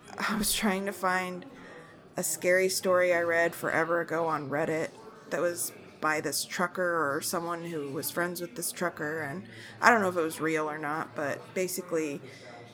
I was trying to find. A scary story I read forever ago on Reddit that was by this trucker or someone who was friends with this trucker and I don't know if it was real or not, but basically